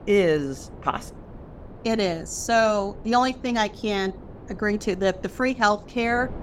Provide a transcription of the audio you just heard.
is possible it is so the only thing i can not agree to that the free health care